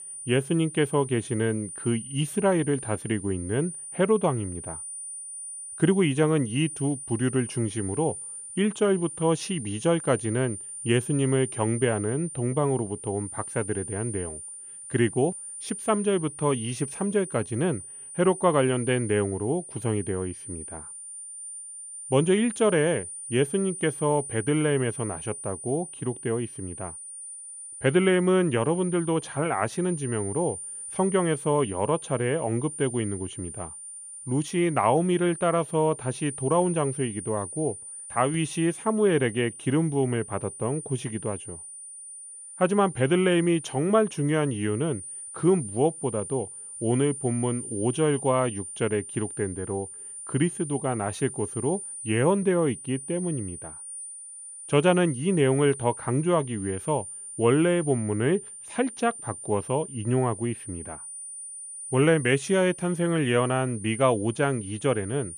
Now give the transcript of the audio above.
예수님께서 계시는 그 이스라엘을 다스리고 있는 헤로당입니다. 그리고 이 장은 이두 부류를 중심으로 1절부터 12절까지는 예수님을 경배하는 동방으로부터 온 박사들에 대한 내용 그리고 13절부터 23절까지는 헤롯과 관련된 내용으로 구성이 되어 있습니다. 먼저 1절에 예수님께서 베들레헴에서 나셨다고 기록되어 있습니다. 베들레헴은 여러분들도 잘 아시는 지명으로 성경에서 여러 차례 언급되고 있는 곳입니다. 루시 나오미를 따라서 다시 돌아온 장소이기도 하고 다윗이 사무엘에게 기름 부음을 받았던 곳이기도 하죠. 하지만 베들레헴이 정말 중요한 이유는 그 무엇보다도 오늘 본문 5절과 6절에 기록된 대로 그리스도가 나실 곳으로 예언되어 있기 때문입니다. 저자는 이 내용을 더 강조하기 위해서 원래의 본문을 살짝 바꾸어서 인용하고 있습니다. 원래 메시아의 탄생을 예언한 미가 5장 2절에는